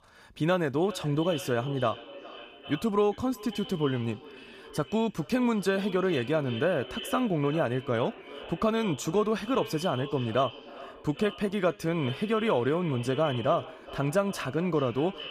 비난에도 정도가 있어야 합니다. 유튜브로 컨스티튜트 볼륨님. 자꾸 북핵 문제 해결을 얘기하는데 탁상 공론이 아닐까요? 북한은 죽어도 핵을 없애지 않을 겁니다. 북핵 폐기 같은 해결이 어려운 문제가 아니라 당장 작은 거라도